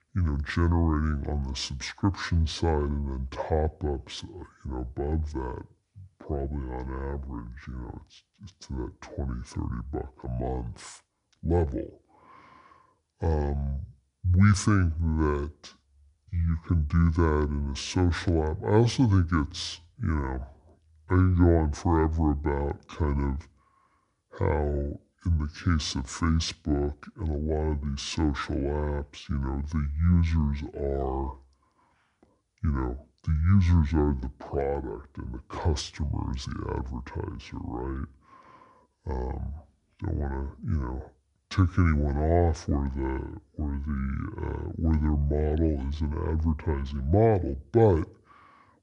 you know, generating on the subscription side and then top ups, you know, above that, probably on average, you know, it's, it's to that 20, 30 buck a month level. Um, we think that you can do that in a social app. I also think it's, you know, I can go on forever about kind of how in the case of Facebook and a lot of these social apps, you know, the users are, you know, the users are the product and the customer is the advertiser, right? Um, don't want to, you know, Tick anyone off where the where the uh, where their model is an advertising model, but